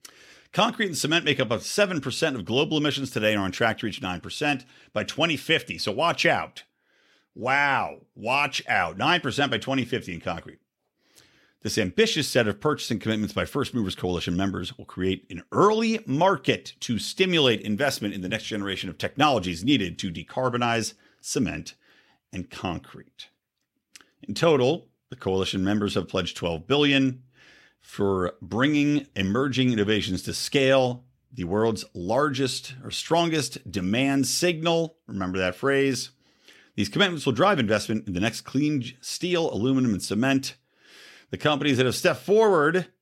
concrete and cement make up about 7% of global emissions today and are on track to reach 9% by 2050. so watch out. wow. watch out. 9% by 2050 in concrete. this ambitious set of purchasing commitments by first movers coalition members will create an early market to stimulate investment in the next generation of technologies needed to decarbonize cement and concrete. in total, the coalition members have pledged 12 billion. For bringing emerging innovations to scale, the world's largest or strongest demand signal. Remember that phrase. These commitments will drive investment in the next clean steel, aluminum, and cement. The companies that have stepped forward